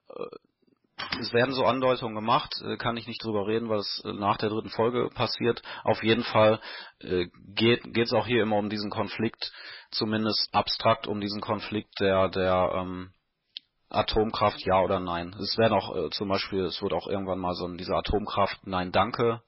Äh, es werden so Andeutungen gemacht, kann ich nicht drüber reden, was nach der dritten Folge passiert. Auf jeden Fall geht es auch hier immer um diesen Konflikt, zumindest abstrakt um diesen Konflikt der der ähm, Atomkraft, ja oder nein. Es werden auch äh, zum Beispiel, es wird auch irgendwann mal so dieser Atomkraft, nein danke